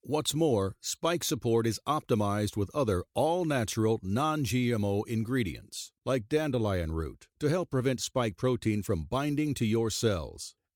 What's more, spike support is optimized with other all natural non GMO ingredients like dandelion root to help prevent spike protein from binding to your cells.